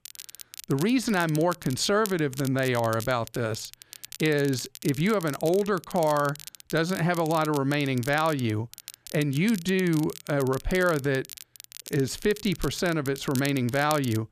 The reason I'm more conservative than they are about this is if you have an older car doesn't have a lot of remaining value and you do a repair that is 50% of its remaining value